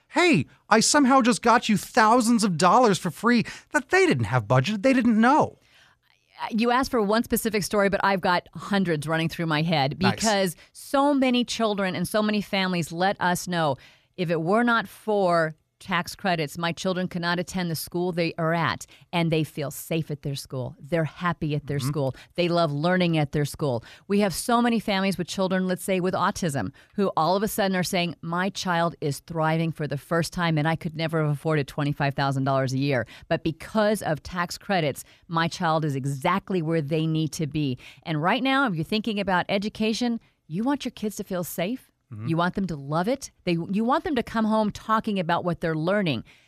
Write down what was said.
hey, I somehow just got you thousands of dollars for free that they didn't have budgeted. They didn't know. You asked for one specific story, but I've got hundreds running through my head nice. because so many children and so many families let us know if it were not for. Tax credits. My children cannot attend the school they are at, and they feel safe at their school. They're happy at their mm-hmm. school. They love learning at their school. We have so many families with children, let's say with autism, who all of a sudden are saying, My child is thriving for the first time, and I could never have afforded $25,000 a year. But because of tax credits, my child is exactly where they need to be. And right now, if you're thinking about education, you want your kids to feel safe. You want them to love it? They you want them to come home talking about what they're learning.